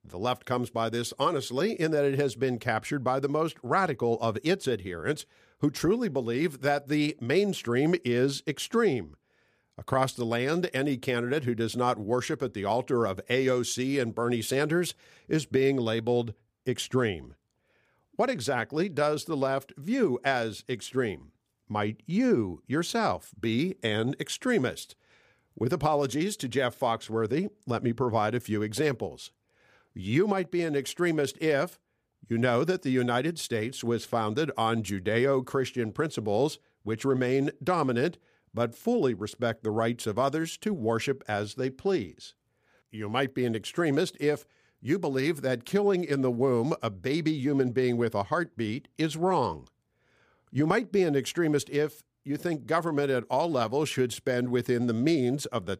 The left comes by this honestly in that it has been captured by the most radical of its adherents who truly believe that the mainstream is extreme. Across the land, any candidate who does not worship at the altar of AOC and Bernie Sanders is being labeled extreme. What exactly does the left view as extreme? Might you, yourself, be an extremist? With apologies to Jeff Foxworthy, let me provide a few examples. You might be an extremist if you know that the United States was founded on Judeo Christian principles, which remain dominant. But fully respect the rights of others to worship as they please. You might be an extremist if you believe that killing in the womb a baby human being with a heartbeat is wrong. You might be an extremist if you think government at all levels should spend within the means of the